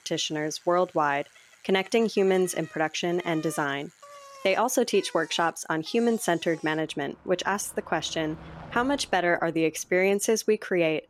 worldwide, connecting humans in production and design. They also teach workshops on human centered management, which asks the question, how much better are the experiences we create